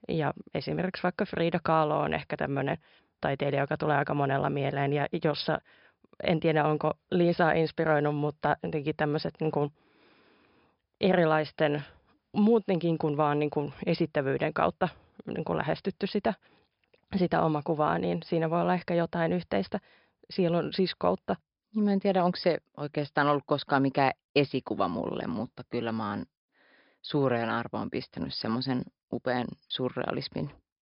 Ja esimerkiksi vaikka Frida Kahlo on ehkä tämmöinen taiteilija, joka tulee aika monella mieleen ja jossa, en tiedä onko Liisa inspiroinut, mutta jotenkin tämmöiset niin kuin erilaisten Muutenkin kuin vaan niin kuin esittävyyden kautta niin kuin lähestytty sitä, sitä oma kuvaa, niin siinä voi olla ehkä jotain yhteistä silloin siskoutta. Mä en tiedä, onko se oikeastaan ollut koskaan mikä esikuva mulle, mutta kyllä mä oon suureen arvoon pistänyt semmoisen upean surrealismin,